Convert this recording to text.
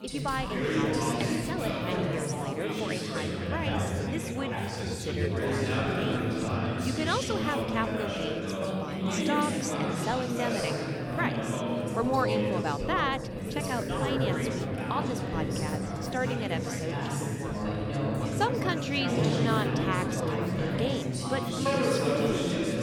if you buy a house and sell it many years later for a higher price, this would be considered capital gains. You can also have capital gains from buying stocks and selling them at a higher price. For more info about that, check out Finance Week on this podcast starting at episode 81. Some countries do not tax capital gains, but most do,